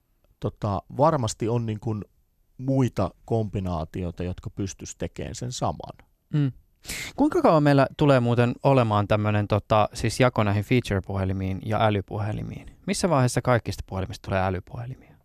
tota, varmasti on niin kuin muita kombinaatioita, jotka pystyis tekemään sen saman. Mm. Kuinka kauan meillä tulee muuten olemaan tämmöinen tota, siis jako näihin feature-puhelimiin ja älypuhelimiin? Missä vaiheessa kaikista puhelimista tulee älypuhelimia?